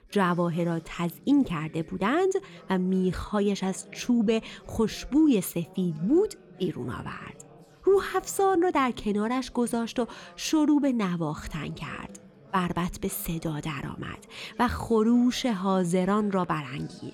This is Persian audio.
جواهر را تزئین کرده بودند و میخهایش از چوب خوشبوی سفید بود بیرون آورد. روحفزان را در کنارش گذاشت و شروع به نواختن کرد. بربت به صدا درآمد و خروش حاضران را